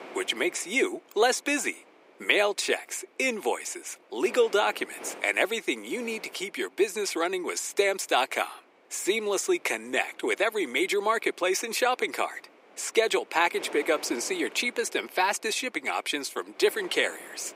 which makes you less busy. Mail checks, invoices, legal documents, and everything you need to keep your business running with Stamps.com seamlessly connect with every major marketplace and shopping cart. Schedule package pickups and see your cheapest and fastest shipping options from different carriers